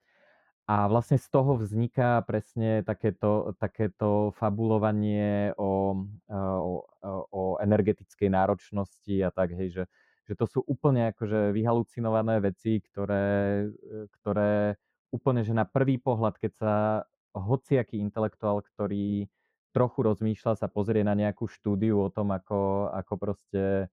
A vlastne z toho vzniká presne takéto, takéto fabulovanie o, o, o energetickej náročnosti a tak. Hej, že, že to sú úplne akože vyhalucinované veci, ktoré, ktoré úplne, že na prvý pohľad, keď sa hociaký intelektuál, ktorý trochu rozmýšľa, sa pozrie na nejakú štúdiu o tom, ako, ako proste